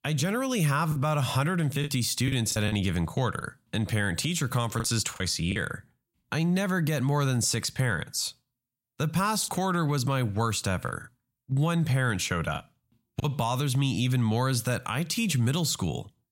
I generally have about 150 students at any given quarter and parent teacher conferences twice a year. I never get more than six parents. The past quarter was my worst ever. One parent showed up. What bothers me even more is that I teach middle school,